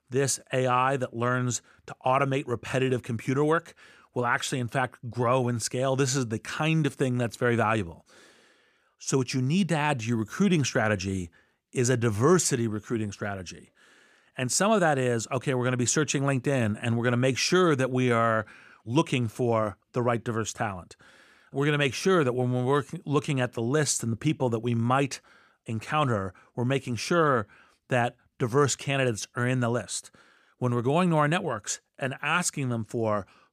this AI that learns to automate repetitive computer work will actually in fact grow and scale this is the kind of thing that's very valuable so what you need to add to your recruiting strategy is a diversity recruiting strategy and some of that is okay we're going to be searching linkedin and we're going to make sure that we are looking for the right diverse talent we're going to make sure that when we're looking at the list and the people that we might encounter we're making sure that diverse candidates are in the list when we're going to our networks and asking them for